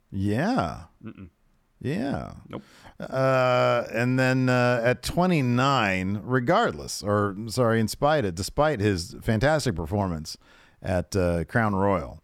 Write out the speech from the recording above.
Yeah. Mm-mm. Yeah. Nope. Uh, and then uh, at 29, regardless, or sorry, in spite of, despite his fantastic performance at uh, Crown Royal,